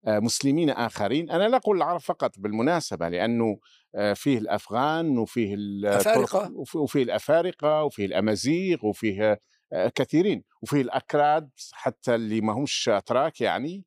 مسلمين اخرين، انا لا اقول العرب فقط بالمناسبه لانه فيه الافغان وفيه الافارقه وفيه الافارقه وفيه الامازيغ وفيه كثيرين وفيه الاكراد حتى اللي ما همش اتراك يعني